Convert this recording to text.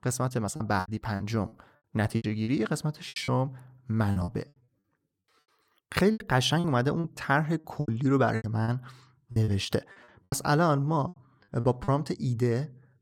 قسمت مثلا بعدی پنجم نتیجه گیری قسمت ششم منابع خیلی قشنگ اومده اون طرح کلی رو برای من نوشته پس الان ما با پرامپت ایده